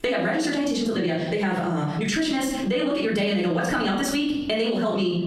they have registered dietitians at Livia they have uh, nutritionists they look at your day and they go what's coming up this week? And they will help me